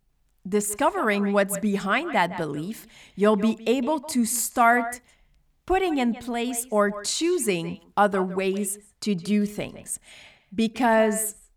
discovering what's behind that belief, you'll be able to start putting in place or choosing other ways to do things. Because